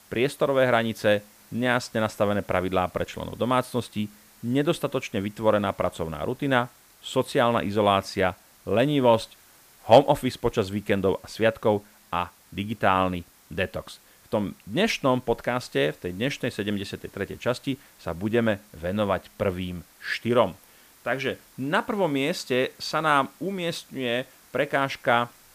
priestorové hranice, nejasne nastavené pravidlá pre členov domácnosti, nedostatočne vytvorená pracovná rutina, sociálna izolácia, lenivosť, home office počas víkendov a sviatkov digitálny detox. V tom dnešnom podcaste, v tej dnešnej 73. časti sa budeme venovať prvým štyrom. Takže na prvom mieste sa nám umiestňuje prekážka,